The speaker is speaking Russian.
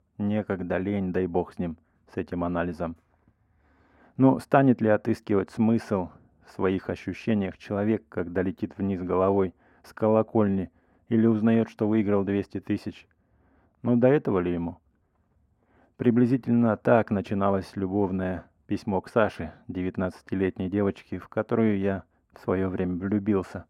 некогда лень, дай бог с ним, с этим анализом. Но станет ли отыскивать смысл в своих ощущениях человек, когда летит вниз головой с колокольни, или узнает, что выиграл 200 тысяч. Ну до этого ли ему? Приблизительно так начиналось любовное письмо к Саше, 19-летней девочке, в которую я в свое время влюбился.